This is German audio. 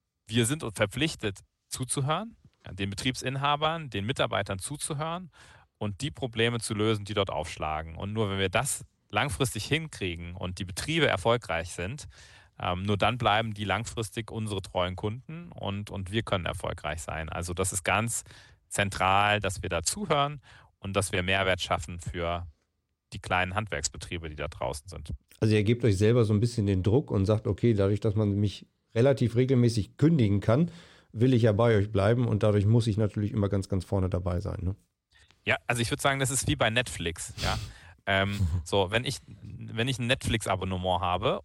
wir sind uns verpflichtet zuzuhören, den Betriebsinhabern, den Mitarbeitern zuzuhören und die Probleme zu lösen, die dort aufschlagen. Und nur wenn wir das langfristig hinkriegen und die Betriebe erfolgreich sind. Ähm, nur dann bleiben die langfristig unsere treuen Kunden und, und wir können erfolgreich sein. Also das ist ganz zentral, dass wir da zuhören und dass wir Mehrwert schaffen für die kleinen Handwerksbetriebe, die da draußen sind. Also ihr gebt euch selber so ein bisschen den Druck und sagt, okay, dadurch, dass man mich relativ regelmäßig kündigen kann, will ich ja bei euch bleiben und dadurch muss ich natürlich immer ganz, ganz vorne dabei sein. Ne? Ja, also ich würde sagen, das ist wie bei Netflix. Ja. Ähm, so wenn ich, wenn ich ein Netflix-Abonnement habe